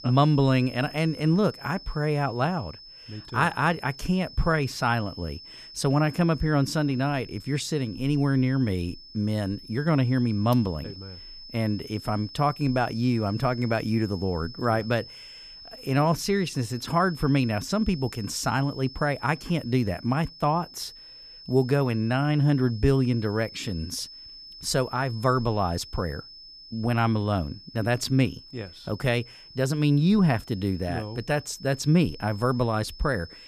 mumbling. And, and, and look, I pray out loud. Me too. I, I, I can't pray silently. So, when I come up here on Sunday night, if you're sitting anywhere near me, men, you're going to hear me mumbling. Amen. And if I'm talking about you, I'm talking about you to the Lord, right? But in all seriousness, it's hard for me. Now, some people can silently pray. I can't do that. My thoughts will go in 900 billion directions. So, I verbalize prayer when i'm alone now that's me yes okay doesn't mean you have to do that no. but that's that's me i verbalize prayer